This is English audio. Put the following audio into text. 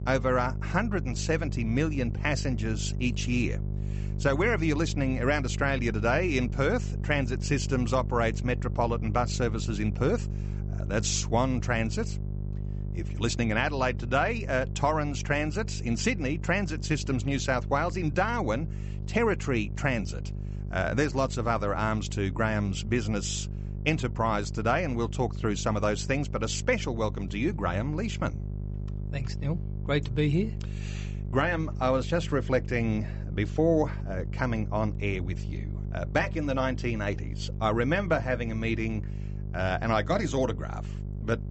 over 170 million passengers each year. So, wherever you're listening around Australia today, in Perth, Transit Systems operates Metropolitan Bus Services in Perth. Uh, that's Swan Transit. If you're listening in Adelaide today, uh, Torrens Transit. In Sydney, Transit Systems New South Wales. In Darwin, Territory Transit. Uh, there's lots of other arms to Graham's business enterprise today, and we'll talk through some of those things. But a special welcome to you, Graham Leishman. Thanks, Neil. Great to be here. Graham, I was just reflecting before uh, coming on air with you. Uh, back in the 1980s, I remember having a meeting uh, and I got his autograph. But